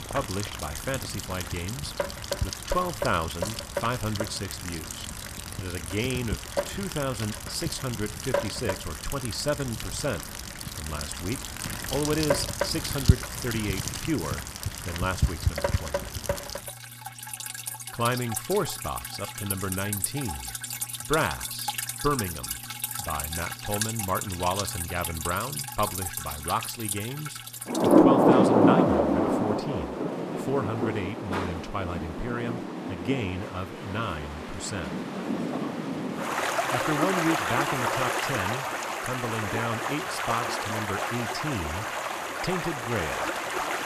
published by Fantasy Flight Games with 12,506 views. That is a gain of 2,656, or 27%, from last week, although it is 638 fewer than last week's number 20. Climbing four spots up to number 19: Brass, Birmingham, by Matt Tolman, Martin Wallace, and Gavin Brown, published by Roxley Games, with 12,914, 408 more than Twilight Imperium, a gain of 9%. After one week back in the top 10, tumbling down eight spots to number 18, Tainted Grail